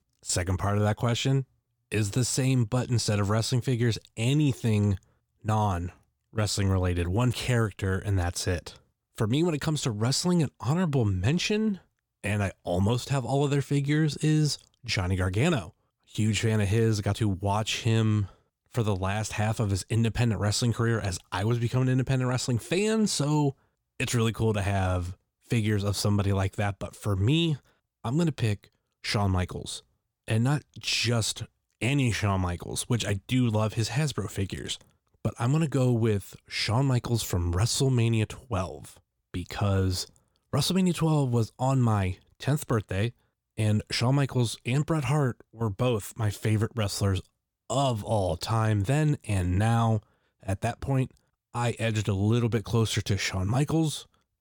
Second part of that question is the same, but instead of wrestling figures, anything non wrestling related, one character, and that's it. For me, when it comes to wrestling, an honorable mention and i almost have all of their figures is Johnny Gargano. Huge fan of his, got to watch him for the last half of his independent wrestling career as i was becoming an independent wrestling fan, so it's really cool to have figures of somebody like that, but for me, i'm going to pick Shawn Michaels. And not just any Shawn Michaels, which i do love his Hasbro figures, but i'm going to go with Shawn Michaels from WrestleMania 12 because WrestleMania 12 was on my 10th birthday, and Shawn Michaels and Bret Hart were both my favorite wrestlers of all time then and now. At that point, I edged a little bit closer to Shawn Michaels